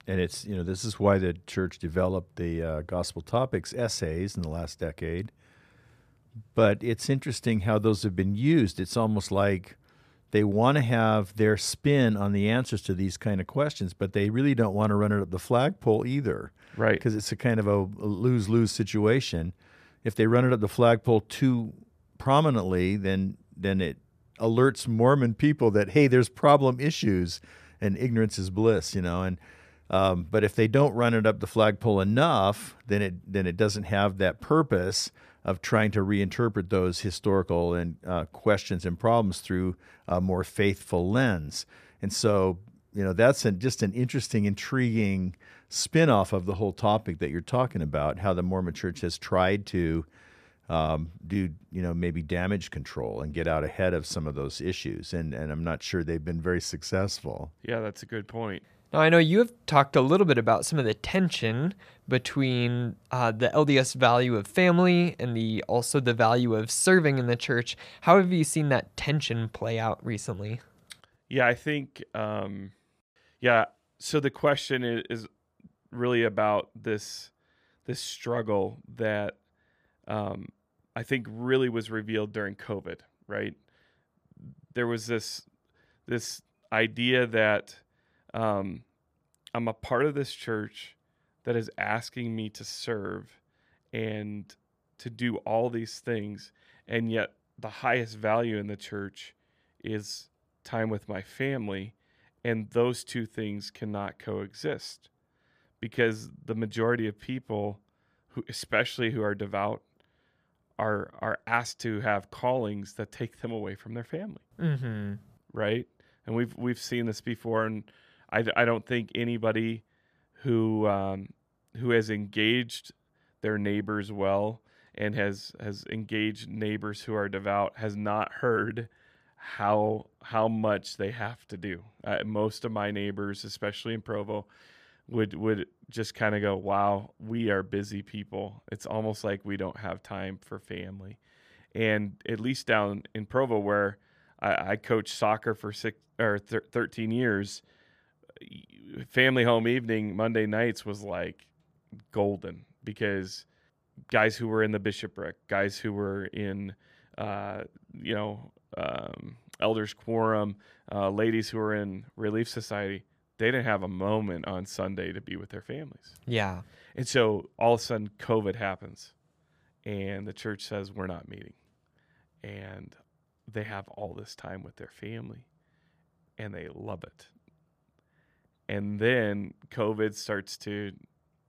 And it's, you know, this is why the church developed the uh, gospel topics essays in the last decade. But it's interesting how those have been used. It's almost like, they want to have their spin on the answers to these kind of questions, but they really don't want to run it up the flagpole either, right? Because it's a kind of a, a lose-lose situation. If they run it up the flagpole too prominently, then, then it alerts Mormon people that hey, there's problem issues, and ignorance is bliss, you know. And, um, but if they don't run it up the flagpole enough, then it then it doesn't have that purpose. Of trying to reinterpret those historical and uh, questions and problems through a more faithful lens. And so, you know, that's a, just an interesting, intriguing spin off of the whole topic that you're talking about how the Mormon Church has tried to um, do, you know, maybe damage control and get out ahead of some of those issues. And, and I'm not sure they've been very successful. Yeah, that's a good point. Now I know you have talked a little bit about some of the tension between uh, the LDS value of family and the also the value of serving in the church. How have you seen that tension play out recently? Yeah, I think um, yeah. So the question is really about this this struggle that um, I think really was revealed during COVID. Right, there was this this idea that. Um, I'm a part of this church that is asking me to serve and to do all these things, and yet the highest value in the church is time with my family, and those two things cannot coexist because the majority of people who especially who are devout are are asked to have callings that take them away from their family mm-hmm. right and we've we've seen this before and I don't think anybody who um, who has engaged their neighbors well and has has engaged neighbors who are devout has not heard how how much they have to do. Uh, most of my neighbors, especially in Provo, would would just kind of go, "Wow, we are busy people. It's almost like we don't have time for family." And at least down in Provo, where I, I coached soccer for six, or thir- thirteen years. Family home evening, Monday nights was like golden because guys who were in the bishopric, guys who were in, uh, you know, um, elders' quorum, uh, ladies who were in relief society, they didn't have a moment on Sunday to be with their families. Yeah. And so all of a sudden, COVID happens and the church says, We're not meeting. And they have all this time with their family and they love it. And then COVID starts to,